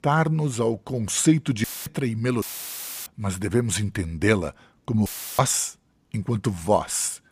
ao conceito de letra e melodia, mas devemos entendê-la como voz enquanto voz,